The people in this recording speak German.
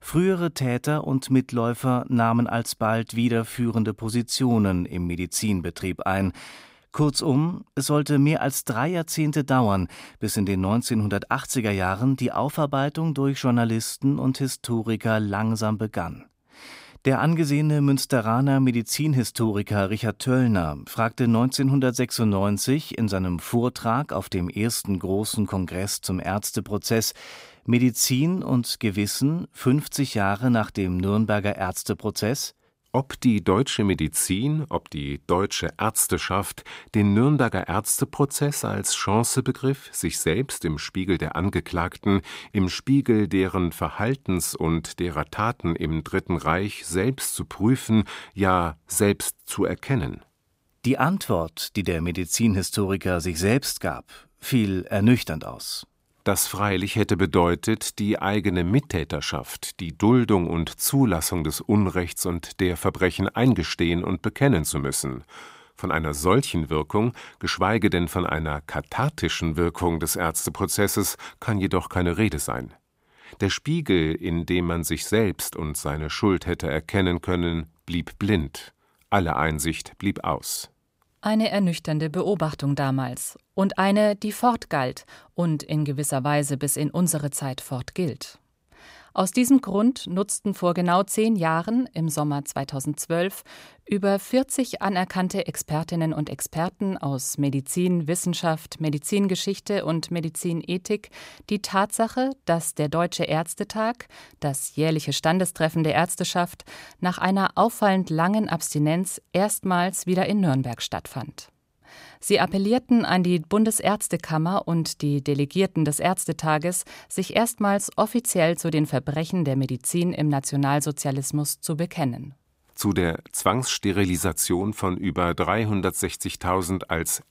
Frühere Täter und Mitläufer nahmen alsbald wiederführende Positionen im Medizinbetrieb ein. Kurzum, es sollte mehr als drei Jahrzehnte dauern, bis in den 1980er Jahren die Aufarbeitung durch Journalisten und Historiker langsam begann. Der angesehene Münsteraner Medizinhistoriker Richard Töllner fragte 1996 in seinem Vortrag auf dem ersten großen Kongress zum Ärzteprozess: Medizin und Gewissen, 50 Jahre nach dem Nürnberger Ärzteprozess. Ob die deutsche Medizin, ob die deutsche Ärzteschaft den Nürnberger Ärzteprozess als Chance begriff, sich selbst im Spiegel der Angeklagten, im Spiegel deren Verhaltens und derer Taten im Dritten Reich selbst zu prüfen, ja selbst zu erkennen? Die Antwort, die der Medizinhistoriker sich selbst gab, fiel ernüchternd aus. Das freilich hätte bedeutet, die eigene Mittäterschaft, die Duldung und Zulassung des Unrechts und der Verbrechen eingestehen und bekennen zu müssen. Von einer solchen Wirkung, geschweige denn von einer kathartischen Wirkung des Ärzteprozesses, kann jedoch keine Rede sein. Der Spiegel, in dem man sich selbst und seine Schuld hätte erkennen können, blieb blind. Alle Einsicht blieb aus. Eine ernüchternde Beobachtung damals und eine, die fortgalt und in gewisser Weise bis in unsere Zeit fortgilt. Aus diesem Grund nutzten vor genau zehn Jahren, im Sommer 2012, über 40 anerkannte Expertinnen und Experten aus Medizin, Wissenschaft, Medizingeschichte und Medizinethik die Tatsache, dass der Deutsche Ärztetag, das jährliche Standestreffen der Ärzteschaft, nach einer auffallend langen Abstinenz erstmals wieder in Nürnberg stattfand. Sie appellierten an die Bundesärztekammer und die Delegierten des Ärztetages, sich erstmals offiziell zu den Verbrechen der Medizin im Nationalsozialismus zu bekennen. Zu der Zwangssterilisation von über 360.000 als